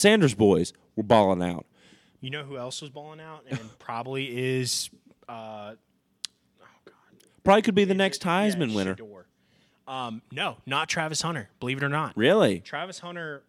Sanders boys were balling out. You know who else was balling out, and probably is. Uh, oh God! Probably could be Andrew. the next Heisman yeah, winner. Um, no, not Travis Hunter. Believe it or not, really. Travis Hunter